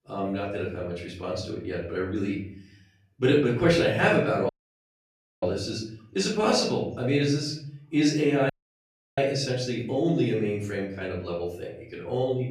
Um, not that I've had much response to it yet, but I really, but the but question I have about all this is, is it possible? I mean, is this, is AI essentially only a mainframe kind of level thing? You can only,